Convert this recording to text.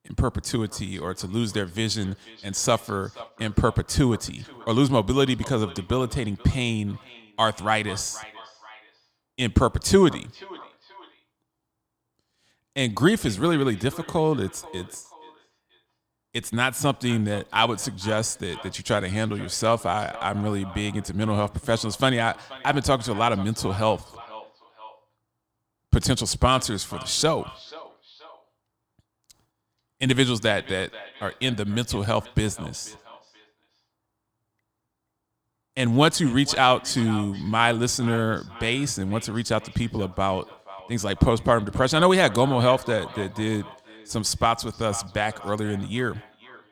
in perpetuity or to lose their vision and suffer in perpetuity or lose mobility because of debilitating pain arthritis in perpetuity and grief is really, really difficult. It's it's it's not something that I would suggest that that you try to handle yourself. I I'm really big into mental health professionals. Funny, I I've been talking to a lot of mental health potential sponsors for the show. Individuals that that are in the mental health business, and once you reach out to my listener base, and want to reach out to people about. Things like postpartum depression. I know we had Gomo Health that, that did some spots with us back earlier in the year.